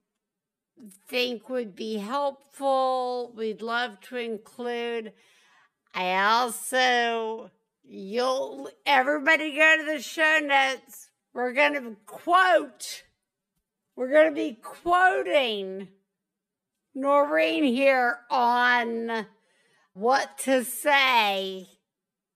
think would be helpful, we'd love to include. I also, you'll everybody go to the show notes. We're gonna quote, we're gonna be quoting Noreen here on what to say.